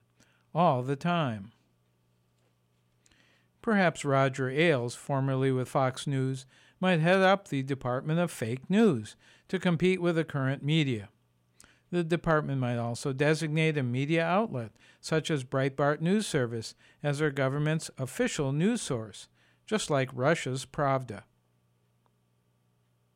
all the time. Perhaps Roger Ailes, formerly with Fox News, might head up the Department of Fake News to compete with the current media. The department might also designate a media outlet, such as Breitbart News Service, as our government's official news source, just like Russia's Pravda.